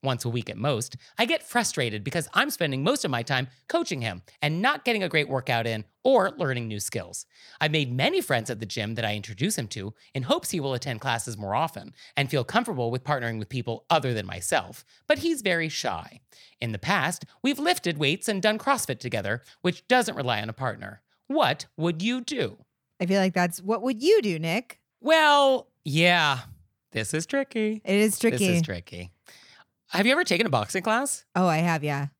once a week at most, I get frustrated because I'm spending most of my time coaching him and not getting a great workout in or learning new skills. I've made many friends at the gym that I introduce him to in hopes he will attend classes more often and feel comfortable with partnering with people other than myself, but he's very shy. In the past, we've lifted weights and done CrossFit together, which doesn't rely on a partner. What would you do? I feel like that's what would you do, Nick? Well, yeah this is tricky it is tricky this is tricky have you ever taken a boxing class oh i have yeah